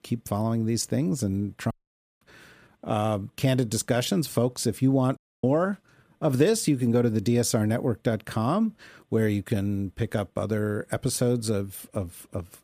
keep following these things and trying uh, candid discussions, folks. If you want more of this you can go to the dsrnetwork.com where you can pick up other episodes of, of, of,